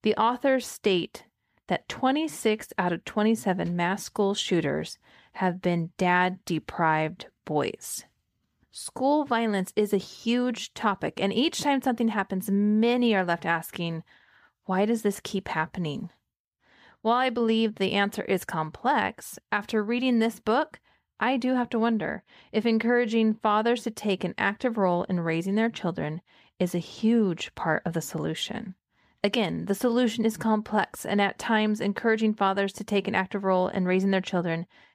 The authors state that 26 out of 27 mass school shooters have been dad deprived boys. School violence is a huge topic, and each time something happens, many are left asking, Why does this keep happening? While I believe the answer is complex, after reading this book, I do have to wonder if encouraging fathers to take an active role in raising their children is a huge part of the solution. Again, the solution is complex, and at times, encouraging fathers to take an active role in raising their children